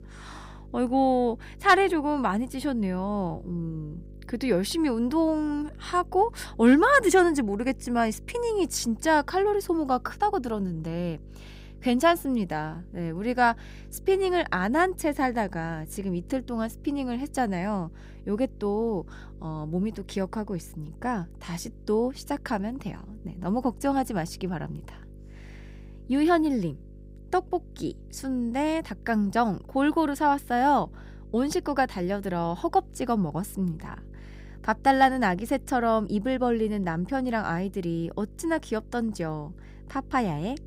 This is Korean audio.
아이고, 살이 조금 많이 찌셨네요. 음. 그래도 열심히 운동하고 얼마나 드셨는지 모르겠지만 스피닝이 진짜 칼로리 소모가 크다고 들었는데 괜찮습니다. 네 우리가 스피닝을 안한채 살다가 지금 이틀 동안 스피닝을 했잖아요. 요게 또 어, 몸이 또 기억하고 있으니까 다시 또 시작하면 돼요. 네. 너무 걱정하지 마시기 바랍니다. 유현일 님. 떡볶이, 순대, 닭강정, 골고루 사왔어요. 온 식구가 달려들어 허겁지겁 먹었습니다. 밥달라는 아기새처럼 입을 벌리는 남편이랑 아이들이 어찌나 귀엽던지요. 파파야에